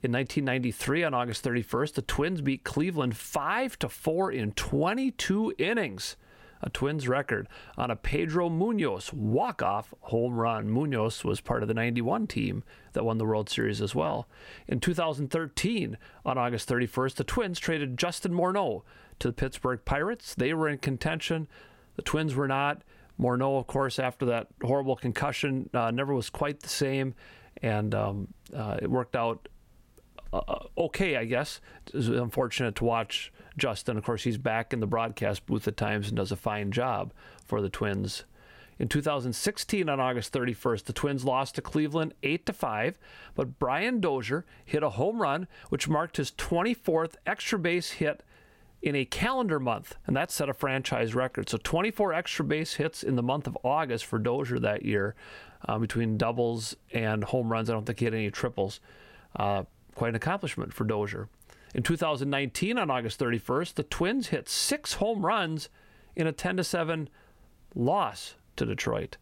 on August 31st, the Twins beat Cleveland 5 to 4 in 22 innings. A twins record on a Pedro Munoz walk off home run. Munoz was part of the 91 team that won the World Series as well. In 2013, on August 31st, the twins traded Justin Morneau to the Pittsburgh Pirates. They were in contention. The twins were not. Morneau, of course, after that horrible concussion, uh, never was quite the same. And um, uh, it worked out uh, okay, I guess. It was unfortunate to watch justin of course he's back in the broadcast booth at times and does a fine job for the twins in 2016 on august 31st the twins lost to cleveland 8 to 5 but brian dozier hit a home run which marked his 24th extra base hit in a calendar month and that set a franchise record so 24 extra base hits in the month of august for dozier that year uh, between doubles and home runs i don't think he had any triples uh, quite an accomplishment for dozier in 2019, on August 31st, the Twins hit six home runs in a 10 7 loss to Detroit.